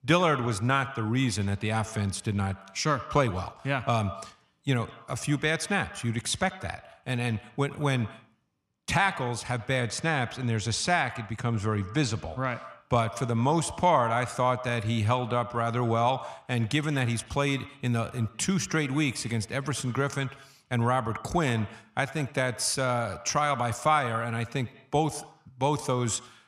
Dillard was not the reason that the offense did not sure. play well. Yeah, um, you know, a few bad snaps—you'd expect that. And, and when when tackles have bad snaps and there's a sack, it becomes very visible. Right. But for the most part, I thought that he held up rather well. And given that he's played in the in two straight weeks against Everson Griffin and Robert Quinn, I think that's uh, trial by fire. And I think both both those